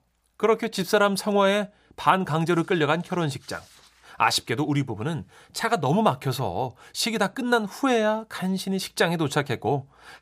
그렇게 집사람 상호에 반 강제로 끌려간 결혼식장 아쉽게도 우리 부부는 차가 너무 막혀서 식이 다 끝난 후에야 간신히 식장에 도착했고